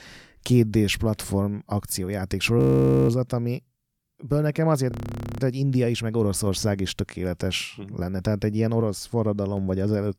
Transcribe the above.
kétdés mm. platform akciójáték sorozat, ami Ből nekem azért, hogy India is, meg Oroszország is tökéletes lenne. Tehát egy ilyen orosz forradalom, vagy az